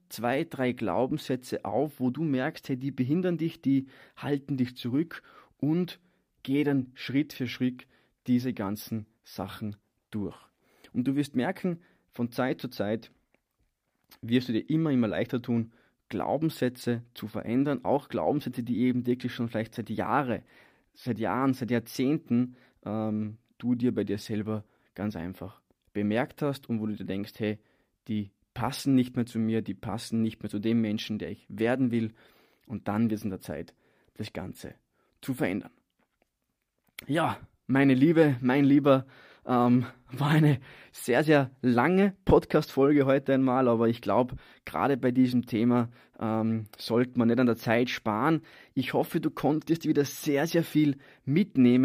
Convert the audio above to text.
zwei, drei Glaubenssätze auf, wo du merkst, hey, die behindern dich, die halten dich zurück und geh dann Schritt für Schritt diese ganzen Sachen durch. Und du wirst merken, von Zeit zu Zeit wirst du dir immer immer leichter tun, Glaubenssätze zu verändern. Auch Glaubenssätze, die eben wirklich schon vielleicht seit Jahren, seit Jahren, seit Jahrzehnten ähm, du dir bei dir selber ganz einfach bemerkt hast. Und wo du dir denkst, hey, die passen nicht mehr zu mir, die passen nicht mehr zu dem Menschen, der ich werden will. Und dann wird es in der Zeit, das Ganze zu verändern. Ja, meine Liebe, mein Lieber, ähm, war eine sehr, sehr lange Podcast-Folge heute einmal, aber ich glaube, gerade bei diesem Thema ähm, sollte man nicht an der Zeit sparen. Ich hoffe, du konntest wieder sehr, sehr viel